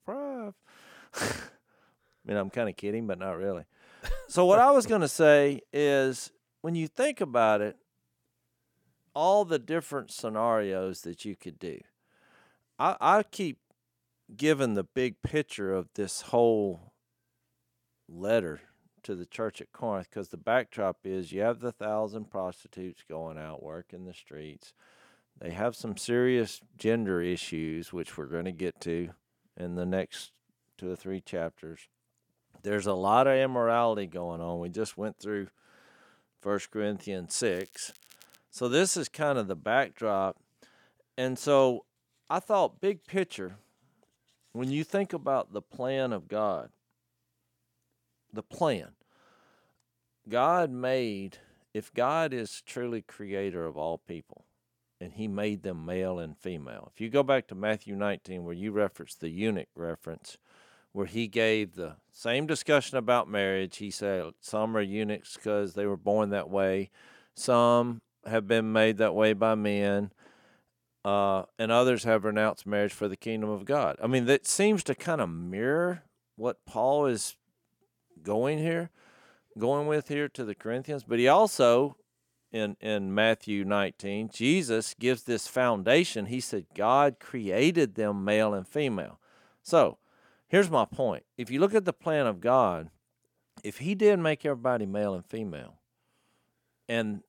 I mean, I'm kind of kidding, but not really. so, what I was going to say is, when you think about it, all the different scenarios that you could do, I, I keep giving the big picture of this whole letter. To the church at Corinth, because the backdrop is you have the thousand prostitutes going out, working in the streets. They have some serious gender issues, which we're going to get to in the next two or three chapters. There's a lot of immorality going on. We just went through 1 Corinthians 6. So this is kind of the backdrop. And so I thought, big picture, when you think about the plan of God, the plan god made if god is truly creator of all people and he made them male and female if you go back to matthew 19 where you reference the eunuch reference where he gave the same discussion about marriage he said some are eunuchs because they were born that way some have been made that way by men uh, and others have renounced marriage for the kingdom of god i mean that seems to kind of mirror what paul is Going here, going with here to the Corinthians, but he also in in Matthew 19, Jesus gives this foundation. He said God created them male and female. So here's my point: if you look at the plan of God, if He didn't make everybody male and female, and